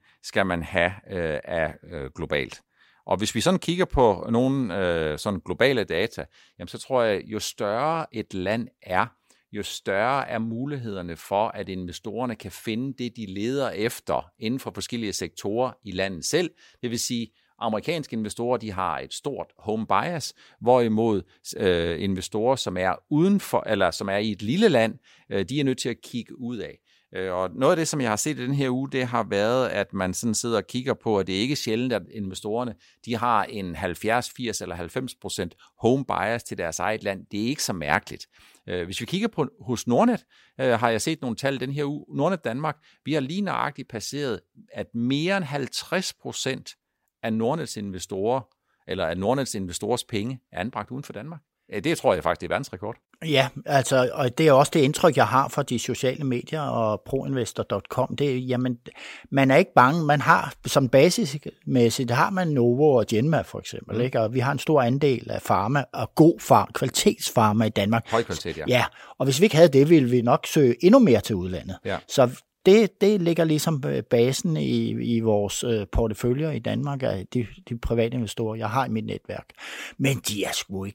skal man have af globalt. Og hvis vi sådan kigger på nogle øh, sådan globale data, jamen så tror jeg, at jo større et land er, jo større er mulighederne for, at investorerne kan finde det, de leder efter inden for forskellige sektorer i landet selv. Det vil sige, at amerikanske investorer de har et stort home bias, hvorimod øh, investorer, som er uden eller som er i et lille land, øh, de er nødt til at kigge ud af. Og noget af det, som jeg har set i den her uge, det har været, at man sådan sidder og kigger på, at det ikke er ikke sjældent, at investorerne de har en 70, 80 eller 90 procent home bias til deres eget land. Det er ikke så mærkeligt. Hvis vi kigger på hos Nordnet, har jeg set nogle tal den her uge. Nordnet Danmark, vi har lige nøjagtigt passeret, at mere end 50 procent af Nordnets investorer, eller af Nordnets investorers penge, er anbragt uden for Danmark. Det tror jeg faktisk, det er verdensrekord. Ja, altså og det er også det indtryk jeg har fra de sociale medier og proinvestor.com. Det er, jamen man er ikke bange. Man har som basismæssigt har man Novo og Genma for eksempel, mm. ikke? Og vi har en stor andel af pharma og god farm kvalitetsfarma i Danmark. Høj kvalitet, ja. ja. Og hvis vi ikke havde det, ville vi nok søge endnu mere til udlandet. Ja. Så det, det, ligger ligesom basen i, i vores porteføljer i Danmark, af de, de, private investorer, jeg har i mit netværk. Men de er sgu